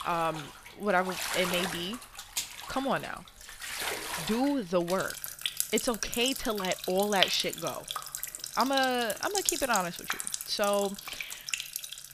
whatever it may be? Come on now. Do the work. It's okay to let all that shit go. I'm gonna I'm keep it honest with you. So,